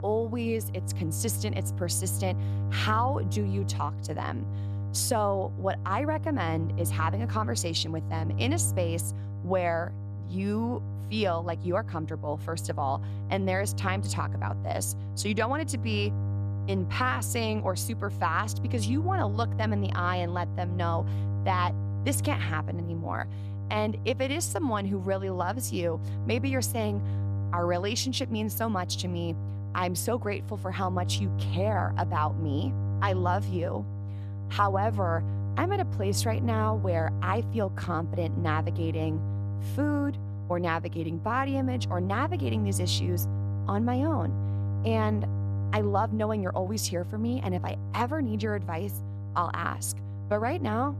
Always, it's consistent, it's persistent. How do you talk to them? So, what I recommend is having a conversation with them in a space where you feel like you are comfortable, first of all, and there is time to talk about this. So, you don't want it to be in passing or super fast because you want to look them in the eye and let them know that this can't happen anymore. And if it is someone who really loves you, maybe you're saying, Our relationship means so much to me. I'm so grateful for how much you care about me. I love you. However, I'm at a place right now where I feel confident navigating food or navigating body image or navigating these issues on my own. And I love knowing you're always here for me. And if I ever need your advice, I'll ask. But right now,